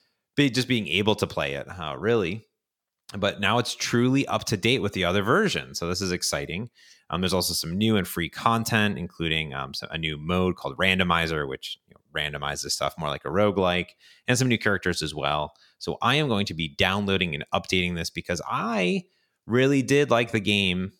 just being able to play it, uh, really. But now it's truly up to date with the other version, so this is exciting. Um, there's also some new and free content, including um, so a new mode called Randomizer, which you know, randomizes stuff more like a roguelike, and some new characters as well. So I am going to be downloading and updating this because I really did like the game.